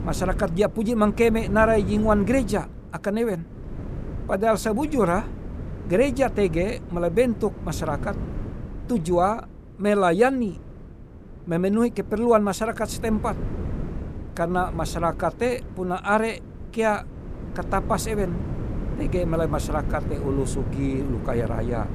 masyarakat dia puji mangkeme narai jingwan gereja akan even. Padahal sebujura, gereja TG melebentuk masyarakat tujua melayani memenuhi keperluan masyarakat setempat. Karena masyarakat te puna are kia ketapas even. TG mele masyarakat te ulu sugi, ulu raya.